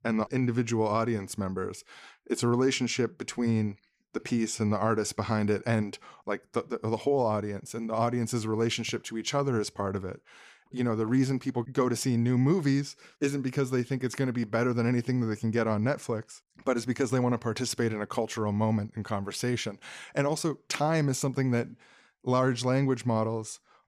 and the individual audience members. It's a relationship between the piece and the artist behind it and like the, the the whole audience and the audience's relationship to each other is part of it you know the reason people go to see new movies isn't because they think it's going to be better than anything that they can get on Netflix but it's because they want to participate in a cultural moment and conversation and also time is something that large language models